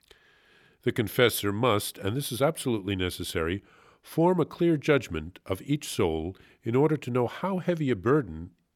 The confessor must, and this is absolutely necessary, form a clear judgment of each soul in order to know how heavy a burden